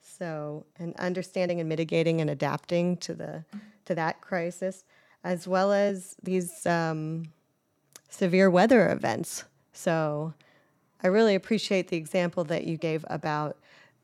so and understanding and mitigating and adapting to the to that crisis, as well as these um, severe weather events. So I really appreciate the example that you gave about.